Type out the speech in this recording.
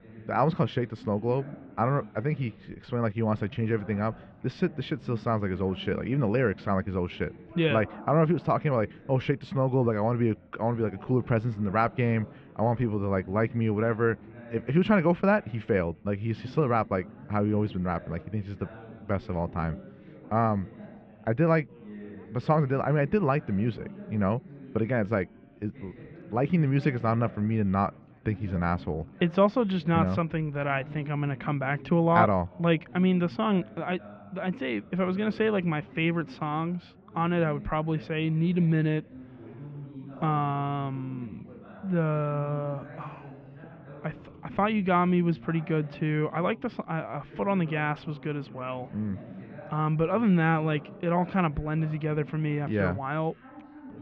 the album's called "Shake the Snow Globe." I don't know. I think he explained like he wants to change everything up. This shit, the shit still sounds like his old shit. Like even the lyrics sound like his old shit. Yeah. Like I don't know if he was talking about like oh shake the snow globe. Like I want to be, a, I want to be like a cooler presence in the rap game. I want people to like like me or whatever. If, if he was trying to go for that, he failed. Like he's, he's still a rap like how he always been rapping. Like he thinks he's the best of all time. Um, I did like the songs. I did. I mean, I did like the music. You know. But again, it's like is, liking the music is not enough for me to not. Think he's an asshole. It's also just not you know? something that I think I'm going to come back to a lot at all. Like I mean, the song I I'd say if I was going to say like my favorite songs on it, I would probably say "Need a Minute." Um, the oh, I th- I thought "You Got Me" was pretty good too. I like the "A uh, Foot on the Gas" was good as well. Mm. Um, but other than that, like it all kind of blended together for me after yeah. a while.